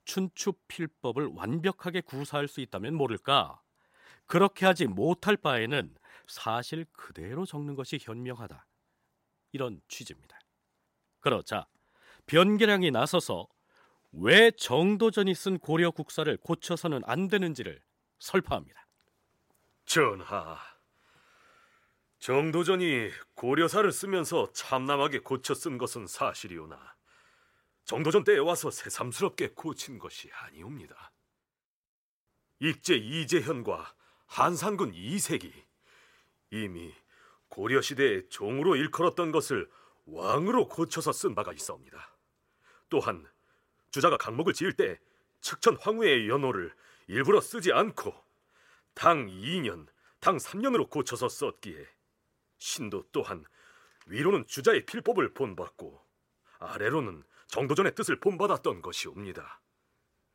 춘추필법을 완벽하게 구사할 수 있다면 모를까 그렇게 하지 못할 바에는 사실 그대로 적는 것이 현명하다 이런 취지입니다 그러자 변계량이 나서서 왜 정도전이 쓴 고려국사를 고쳐서는 안 되는지를 설파합니다 전하, 정도전이 고려사를 쓰면서 참남하게 고쳐 쓴 것은 사실이오나 정도전 때에 와서 새삼스럽게 고친 것이 아니옵니다. 익제 이재현과 한상군 이색이 이미 고려시대에 종으로 일컬었던 것을 왕으로 고쳐서 쓴 바가 있어옵니다. 또한 주자가 강목을 지을 때 측천 황후의 연호를 일부러 쓰지 않고 당 2년, 당 3년으로 고쳐서 썼기에 신도 또한 위로는 주자의 필법을 본받고 아래로는 정도전의 뜻을 본받았던 것이옵니다.